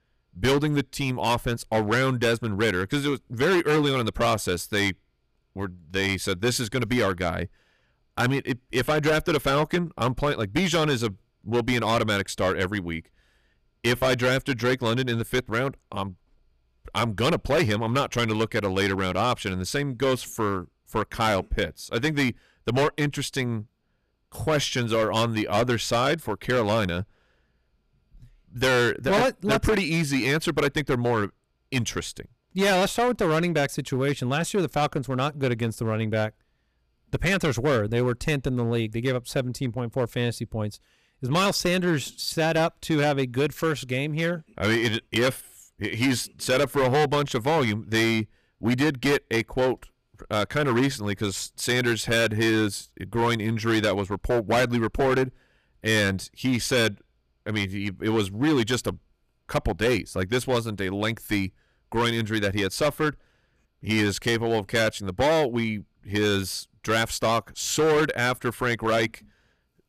building the team offense around Desmond Ritter, because it was very early on in the process, they were they said this is gonna be our guy. I mean, if, if I drafted a Falcon, I'm playing like Bijan is a will be an automatic start every week. If I drafted Drake London in the fifth round, I'm I'm gonna play him. I'm not trying to look at a later round option. And the same goes for for Kyle Pitts. I think the the more interesting questions are on the other side for Carolina. They're they're, well, let, I, they're pretty easy answer, but I think they're more interesting. Yeah, let's start with the running back situation. Last year the Falcons were not good against the running back. The Panthers were. They were 10th in the league. They gave up 17.4 fantasy points. Is Miles Sanders set up to have a good first game here? I mean, it, if he's set up for a whole bunch of volume, they, we did get a quote uh, kind of recently, because Sanders had his groin injury that was report- widely reported. And he said, I mean, he, it was really just a couple days. Like, this wasn't a lengthy groin injury that he had suffered. He is capable of catching the ball. we His draft stock soared after Frank Reich